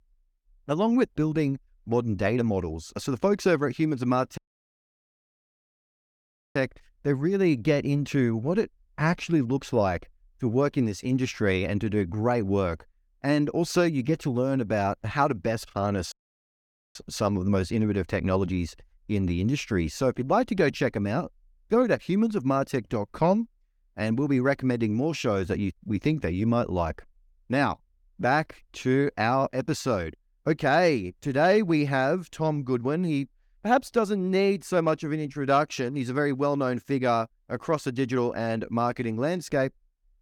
Along with building modern data models, so the folks over at Humans and Martech they really get into what it actually looks like to work in this industry and to do great work and also you get to learn about how to best harness some of the most innovative technologies in the industry so if you'd like to go check them out go to humansofmartech.com and we'll be recommending more shows that you, we think that you might like now back to our episode okay today we have tom goodwin he perhaps doesn't need so much of an introduction he's a very well-known figure across the digital and marketing landscape